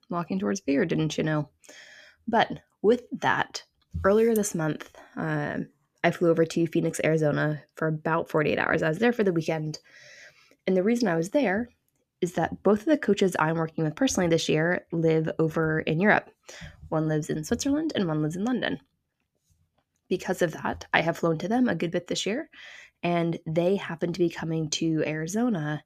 Walking towards beer, didn't you know? But with that, earlier this month, um, I flew over to Phoenix, Arizona for about 48 hours. I was there for the weekend. And the reason I was there is that both of the coaches I'm working with personally this year live over in Europe. One lives in Switzerland and one lives in London. Because of that, I have flown to them a good bit this year, and they happen to be coming to Arizona.